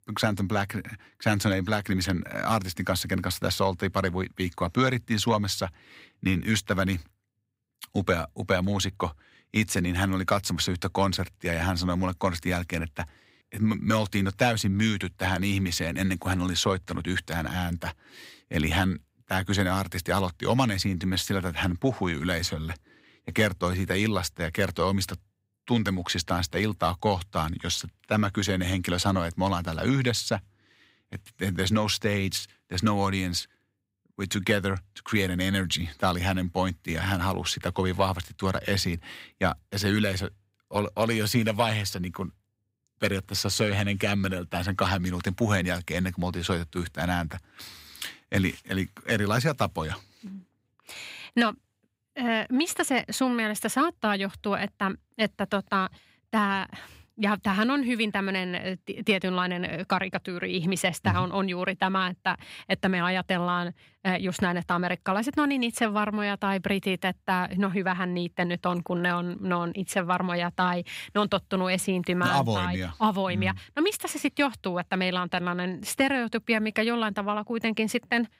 Xanthonen Black, Xanthonen Black-nimisen artistin kanssa, kenen kanssa tässä oltiin pari viikkoa pyörittiin Suomessa, niin ystäväni, upea, upea muusikko itse, niin hän oli katsomassa yhtä konserttia ja hän sanoi mulle konsertin jälkeen, että, me oltiin no täysin myyty tähän ihmiseen, ennen kuin hän oli soittanut yhtään ääntä. Eli hän, tämä kyseinen artisti, aloitti oman esiintymisensä sillä että hän puhui yleisölle ja kertoi siitä illasta ja kertoi omista tuntemuksistaan sitä iltaa kohtaan, jossa tämä kyseinen henkilö sanoi, että me ollaan täällä yhdessä. Että there's no stage, there's no audience, we're together to create an energy. Tämä oli hänen pointti ja hän halusi sitä kovin vahvasti tuoda esiin. Ja, ja se yleisö oli jo siinä vaiheessa niin kuin, Periaatteessa söi hänen kämmeneltään sen kahden minuutin puheen jälkeen ennen kuin me oltiin soitettu yhtään ääntä. Eli, eli erilaisia tapoja. No, mistä se sun mielestä saattaa johtua, että tämä. Että tota, ja on hyvin tämmöinen tietynlainen karikatyyri ihmisestä mm. on, on juuri tämä, että, että me ajatellaan just näin, että amerikkalaiset on niin itsevarmoja tai britit, että no hyvähän niiden nyt on, kun ne on, ne on itsevarmoja tai ne on tottunut esiintymään. No avoimia. Tai avoimia. Mm. No mistä se sitten johtuu, että meillä on tällainen stereotypia, mikä jollain tavalla kuitenkin sitten